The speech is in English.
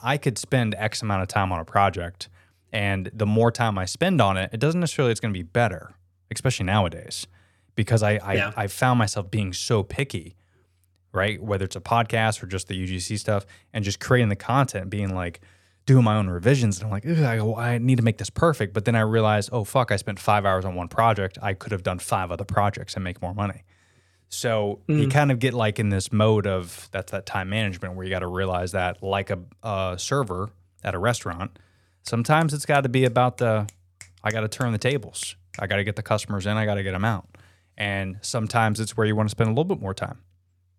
I could spend X amount of time on a project, and the more time I spend on it, it doesn't necessarily it's going to be better, especially nowadays, because I—I I, yeah. I found myself being so picky. Right, whether it's a podcast or just the UGC stuff, and just creating the content, being like doing my own revisions, and I'm like, I, I need to make this perfect. But then I realize, oh fuck, I spent five hours on one project. I could have done five other projects and make more money. So mm. you kind of get like in this mode of that's that time management where you got to realize that, like a uh, server at a restaurant, sometimes it's got to be about the I got to turn the tables. I got to get the customers in. I got to get them out. And sometimes it's where you want to spend a little bit more time